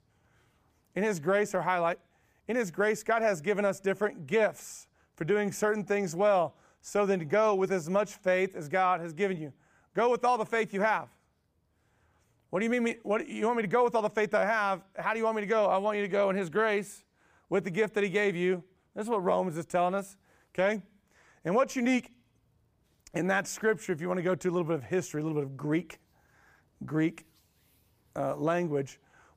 In His grace, or highlight, in His grace, God has given us different gifts for doing certain things well. So then to go with as much faith as God has given you. Go with all the faith you have. What do you mean, me, What you want me to go with all the faith that I have? How do you want me to go? I want you to go in his grace with the gift that he gave you. This is what Romans is telling us, okay? And what's unique in that scripture, if you want to go to a little bit of history, a little bit of Greek, Greek uh, language,